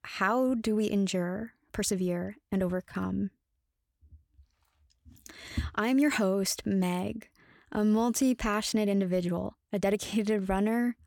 how do we endure, persevere, and overcome? I am your host, Meg, a multi passionate individual. A dedicated runner,